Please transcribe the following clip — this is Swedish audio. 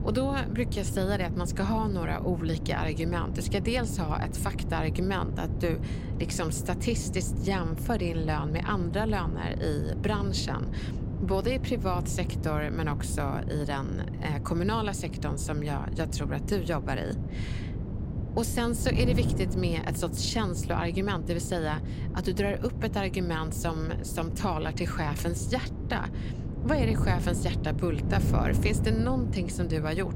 Och då brukar jag säga det att man ska ha några olika argument. Du ska dels ha ett faktaargument, att du liksom statistiskt jämför din lön med andra löner i branschen. Både i privat sektor men också i den kommunala sektorn som jag, jag tror att du jobbar i. Och sen så är det viktigt med ett sorts känsloargument, det vill säga att du drar upp ett argument som, som talar till chefens hjärta. Vad är det chefens hjärta bulta för? Finns det någonting som du har